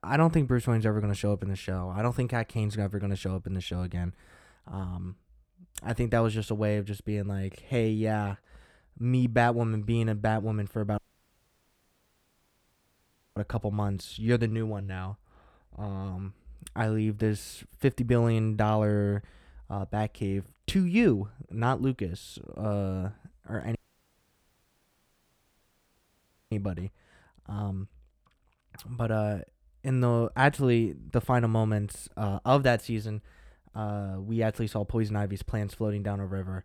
I don't think Bruce Wayne's ever going to show up in the show. I don't think Kat Kane's ever going to show up in the show again. Um, I think that was just a way of just being like, hey, yeah, me, Batwoman, being a Batwoman for about a couple months, you're the new one now. Um, I leave this $50 billion uh, Batcave to you, not Lucas, uh, or anybody, um, but, uh, in the, actually, the final moments, uh, of that season, uh, we actually saw Poison Ivy's plants floating down a river,